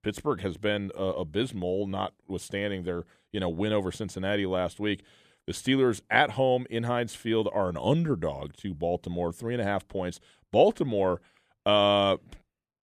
Pittsburgh has been uh, abysmal, notwithstanding their you know win over cincinnati last week the steelers at home in hines field are an underdog to baltimore three and a half points baltimore uh,